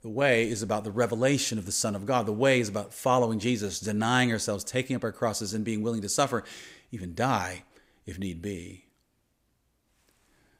The way is about the revelation of the Son of God. The way is about following Jesus, denying ourselves, taking up our crosses, and being willing to suffer, even die if need be.